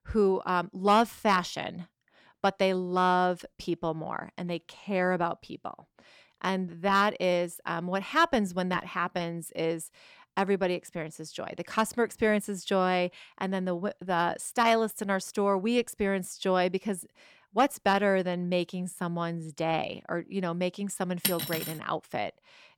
who um, love fashion, but they love people more and they care about people and that is um, what happens when that happens is everybody experiences joy the customer experiences joy and then the the stylist in our store we experience joy because what's better than making someone's day or you know making someone feel great in an outfit